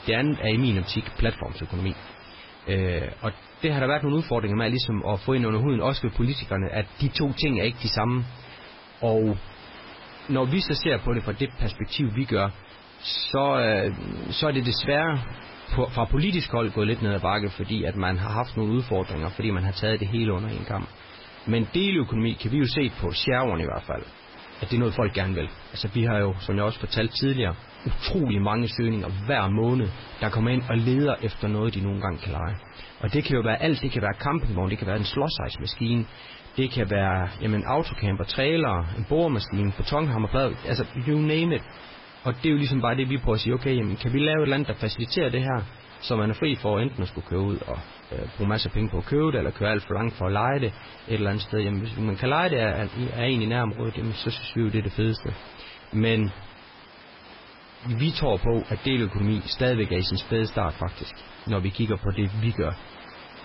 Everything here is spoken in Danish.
Det andet er i min optik platformsøkonomi. Øh, og det har der været nogle udfordringer med, ligesom at få ind under huden også ved politikerne, at de to ting er ikke de samme. Og når vi så ser på det fra det perspektiv, vi gør, så, så er det desværre fra politisk hold gået lidt ned ad bakke, fordi at man har haft nogle udfordringer, fordi man har taget det hele under en gang. Men deleøkonomi kan vi jo se på skjærverne i hvert fald at det er noget, folk gerne vil. Altså, vi har jo, som jeg også fortalte tidligere, utrolig mange søgninger hver måned, der kommer ind og leder efter noget, de nogle gange kan lege. Og det kan jo være alt. Det kan være campingvogn, det kan være en slåsejsmaskine, det kan være jamen, autocamper, trailer, en boremaskine, betonhammerplader, altså you name it. Og det er jo ligesom bare det, vi prøver at sige, okay, jamen, kan vi lave et land, der faciliterer det her, så man er fri for enten at skulle køre ud og bruge masser af penge på at købe det, eller køre alt for langt for at lege det et eller andet sted. Jamen, hvis man kan lege det af en i nærområdet, jamen, så synes vi jo, det er det fedeste. Men vi tror på, at deløkonomi stadigvæk er i sin spæde start, faktisk, når vi kigger på det, vi gør.